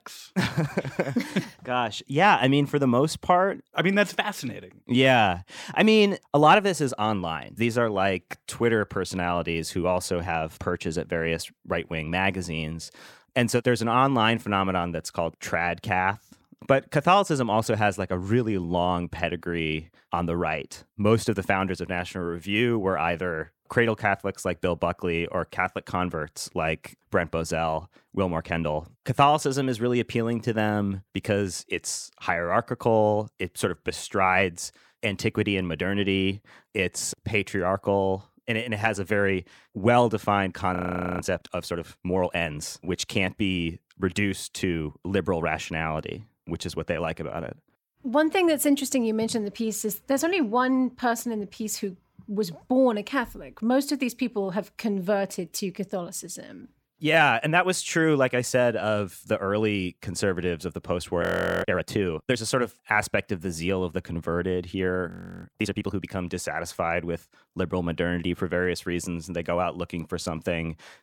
Gosh, yeah. I mean, for the most part, I mean, that's fascinating. Yeah. I mean, a lot of this is online. These are like Twitter personalities who also have perches at various right wing magazines. And so, there's an online phenomenon that's called TradCath. But Catholicism also has like a really long pedigree on the right. Most of the founders of National Review were either cradle Catholics like Bill Buckley or Catholic converts like Brent Bozell, Wilmore Kendall. Catholicism is really appealing to them because it's hierarchical, it sort of bestrides antiquity and modernity, it's patriarchal, and it has a very well defined concept of sort of moral ends, which can't be reduced to liberal rationality. Which is what they like about it. One thing that's interesting, you mentioned the piece, is there's only one person in the piece who was born a Catholic. Most of these people have converted to Catholicism. Yeah. And that was true, like I said, of the early conservatives of the post war era, too. There's a sort of aspect of the zeal of the converted here. These are people who become dissatisfied with liberal modernity for various reasons, and they go out looking for something